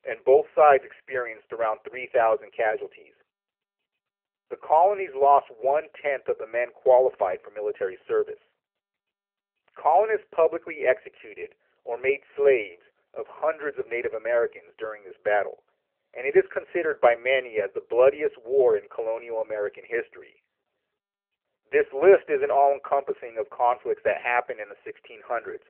and both sides experienced around 3,000 casualties. The colonies lost one tenth of the men qualified for military service. Colonists publicly executed or made slaves of hundreds of Native Americans during this battle, and it is considered by many as the bloodiest war in colonial American history this list is an all encompassing of conflicts that happened in the sixteen hundreds